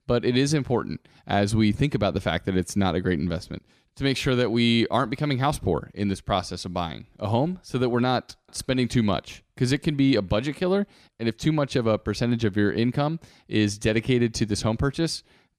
But it is important as we think about the fact that it's not a great investment to make sure that we aren't becoming house poor in this process of buying a home so that we're not spending too much cuz it can be a budget killer and if too much of a percentage of your income is dedicated to this home purchase